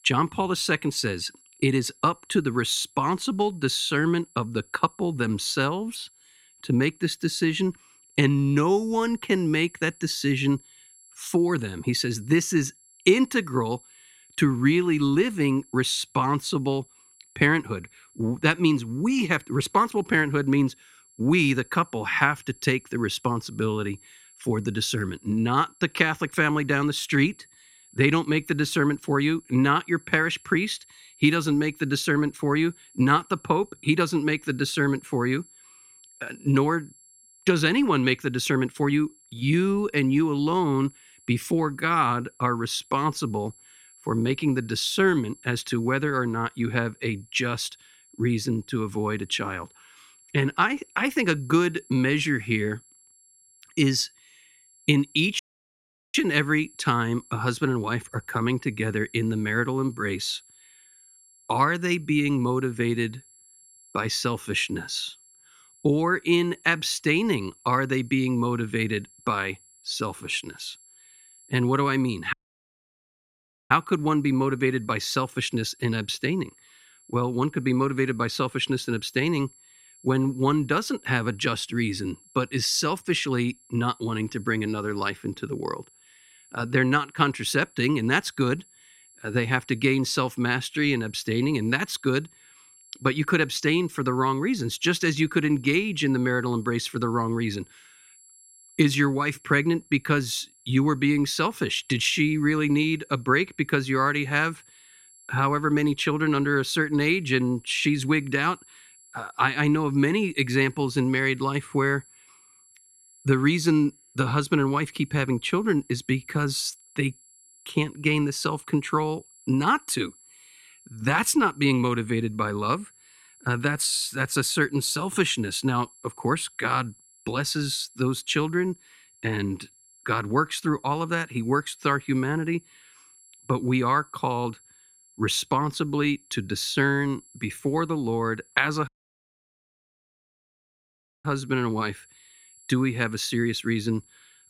John Paul II says it is up to the responsible discernment of the couple themselves to make this decision and no one can make that decision for them he says this is integral to really living responsible parenthood that means we have to responsible parenthood means we the couple have to take the responsibility for the discernment not the catholic family down the street they don't make the discernment for you not your parish priest he doesn't make the discernment for you not the pope he doesn't make the discernment for you uh, nor does anyone make the discernment for you? You and you alone before God are responsible for making the discernment as to whether or not you have a just reason to avoid a child. And I, I think a good measure here is in each and every time a husband and wife are coming together in the marital embrace, are they being motivated by selfishness? or in abstaining are they being motivated by selfishness and what do i mean how could one be motivated by selfishness in abstaining well one could be motivated by selfishness in abstaining when one doesn't have a just reason but is selfishly not wanting to bring another life into the world uh, they're not contracepting and that's good uh, they have to gain self-mastery in abstaining and that's good but you could abstain for the wrong reasons, just as you could engage in the marital embrace for the wrong reason. Is your wife pregnant because you were being selfish? Did she really need a break because you already have however many children under a certain age and she's wigged out? I, I know of many examples in married life where the reason the husband and wife keep having children is because they can't gain the self control not to. That's not being motivated by love. Uh, that's that's a certain selfishness. Now, of course, God blesses those children, and God works through all of that. He works with our humanity. But we are called responsibly to discern before the Lord as a husband and a wife: do we have a serious reason,